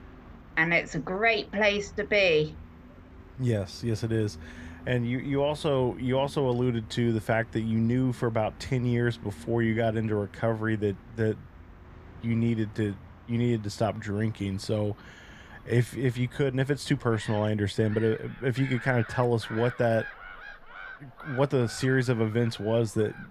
And it's a great place to be. Yes, yes, it is. And you, you also you also alluded to the fact that you knew for about 10 years before you got into recovery that that you needed to you needed to stop drinking. So if, if you could, and if it's too personal, I understand, but if you could kind of tell us what that, what the series of events was that